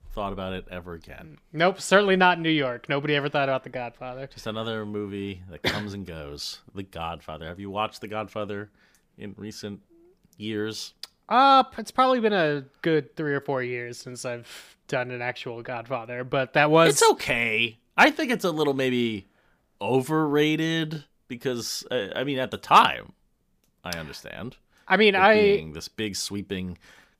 thought about it ever again. Nope, certainly not in New York. Nobody ever thought about The Godfather. Just another movie that comes and goes. The Godfather. Have you watched The Godfather in recent years? Uh, it's probably been a good three or four years since I've done an actual Godfather, but that was... It's okay. I think it's a little maybe overrated, because, I mean, at the time, I understand. I mean, I... Being this big sweeping